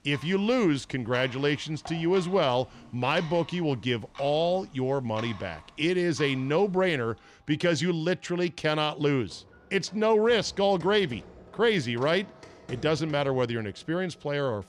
If you lose, congratulations to you as well. My bookie will give all your money back. It is a no-brainer because you literally cannot lose. It's no risk, all gravy. Crazy, right? It doesn't matter whether you're an experienced player or a